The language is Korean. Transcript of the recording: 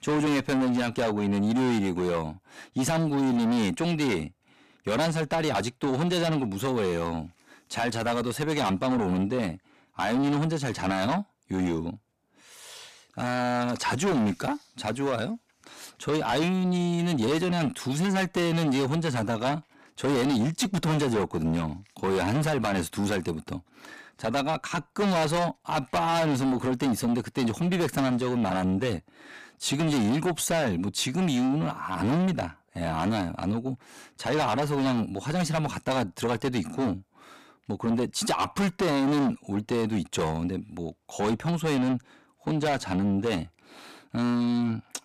조우종의 편댕진 함께하고 있는 일요일이고요 2391님이 쫑디 11살 딸이 아직도 혼자 자는 거 무서워해요 잘 자다가도 새벽에 안방으로 오는데 아윤이는 혼자 잘 자나요? 유유 아 자주 옵니까? 자주 와요? 저희 아윤이는 예전에 한 두세 살 때는 이제 혼자 자다가 저희 애는 일찍부터 혼자 재웠거든요 거의 한살 반에서 두살 때부터 자다가 가끔 와서 아빠 이러면서 뭐 그럴 땐 있었는데 그때 이제 혼비백산 한 적은 많았는데 지금 이제 일곱 살뭐 지금 이유는안 옵니다 예안 와요 안 오고 자기가 알아서 그냥 뭐 화장실 한번 갔다가 들어갈 때도 있고 뭐 그런데 진짜 아플 때에는 올 때도 있죠 근데 뭐 거의 평소에는 혼자 자는데 음